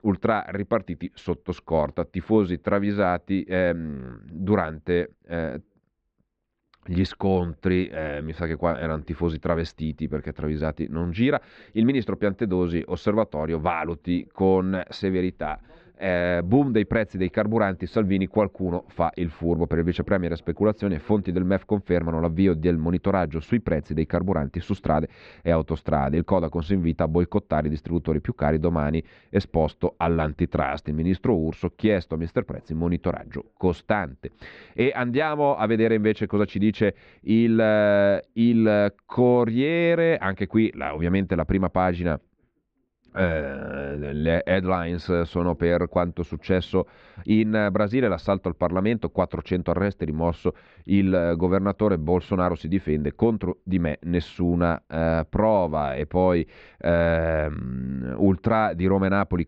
Ultra ripartiti sotto scorta. Tifosi travisati eh, durante eh, gli scontri, eh, mi sa che qua erano tifosi travestiti perché travisati non gira. Il ministro Piantedosi, osservatorio, valuti con severità. Eh, boom dei prezzi dei carburanti Salvini qualcuno fa il furbo per invece premere speculazioni e fonti del MEF confermano l'avvio del monitoraggio sui prezzi dei carburanti su strade e autostrade il Codacon si invita a boicottare i distributori più cari domani esposto all'antitrust il ministro Urso ha chiesto a mister Prezzi monitoraggio costante e andiamo a vedere invece cosa ci dice il, il Corriere anche qui ovviamente la prima pagina eh, le headlines sono per quanto successo in Brasile: l'assalto al Parlamento, 400 arresti. Rimosso il governatore, Bolsonaro si difende contro di me nessuna eh, prova. E poi, eh, ultra di Roma e Napoli: